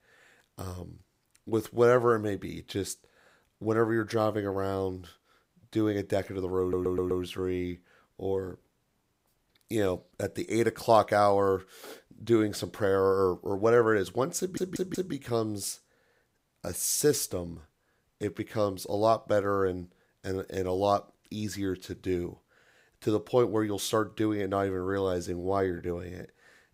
um with whatever it may be just whenever you're driving around doing a decade of the rosary or you know at the eight o'clock hour doing some prayer or, or whatever it is once it becomes a system it becomes a lot better and, and, and a lot easier to do to the point where you'll start doing it not even realizing why you're doing it